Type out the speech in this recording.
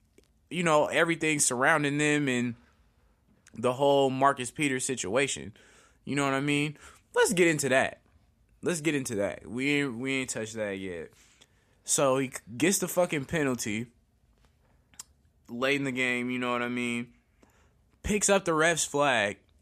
you know, everything surrounding them and the whole Marcus Peters situation. You know what I mean? Let's get into that. Let's get into that. We, we ain't touched that yet. So he gets the fucking penalty late in the game. You know what I mean? Picks up the ref's flag